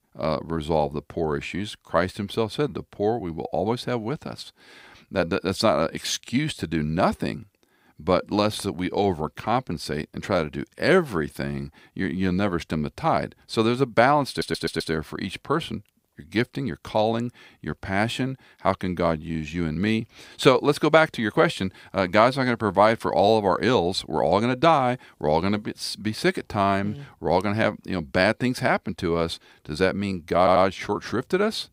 resolve the poor issues. Christ Himself said, "The poor we will always have with us." That that's not an excuse to do nothing, but lest we overcompensate and try to do everything, you'll never stem the tide. So there's a balance there for each person. Your gifting, your calling, your passion—how can God use you and me? So let's go back to your question. Uh, God's not going to provide for all of our ills. We're all going to die. We're all going to be, be sick at times. Mm-hmm. We're all going to have—you know—bad things happen to us. Does that mean God short shrifted us?